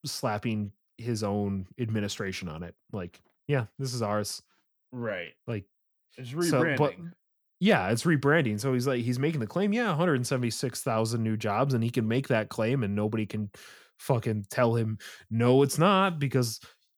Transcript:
slapping his own administration on it. Like, yeah, this is ours. Right. Like it's rebranding. So, but, yeah, it's rebranding. So he's like he's making the claim, yeah, 176,000 new jobs and he can make that claim and nobody can fucking tell him no it's not because